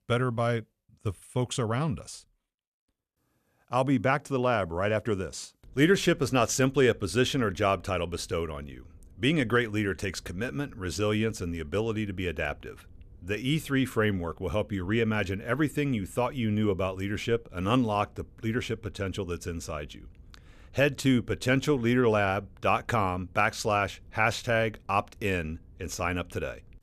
better by the folks around us i'll be back to the lab right after this leadership is not simply a position or job title bestowed on you being a great leader takes commitment resilience and the ability to be adaptive the e3 framework will help you reimagine everything you thought you knew about leadership and unlock the leadership potential that's inside you head to potentialleaderlab.com backslash hashtag opt in and sign up today